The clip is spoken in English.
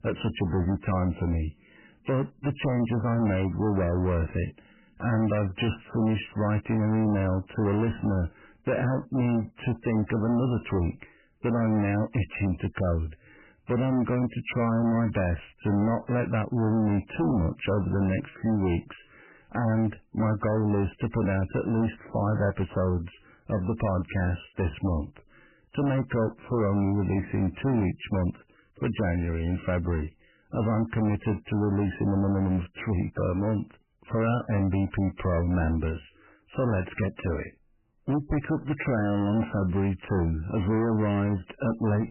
at such a busy time for me, but the changes I made were well worth it, and I've just finished writing an email to a listener that helped me to think of another tweak. That I'm now itching to code, but I'm going to try my best to not let that rule me too much over the next few weeks. And my goal is to put out at least five episodes of the podcast this month to make up for only releasing two each month for January and February, as I'm committed to releasing a minimum of three per month for our MBP Pro members. So let's get to it. We pick up the trail on February 2 as we arrived at